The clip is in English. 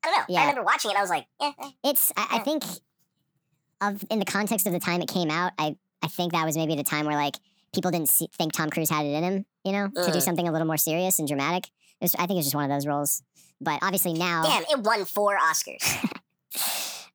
i don't know yeah. i remember watching it and i was like yeah, yeah it's I, yeah. I think of in the context of the time it came out i i think that was maybe at a time where like people didn't see, think tom cruise had it in him you know mm-hmm. to do something a little more serious and dramatic it was i think it was just one of those roles but obviously now damn it won 4 oscars